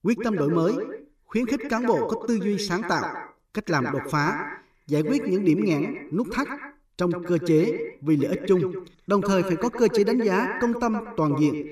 quyết tâm đổi mới, khuyến khích cán bộ có tư duy sáng tạo, cách làm đột phá, giải quyết những điểm nghẽn, nút thắt trong cơ chế vì lợi ích chung, đồng thời phải có cơ chế đánh giá công tâm toàn diện,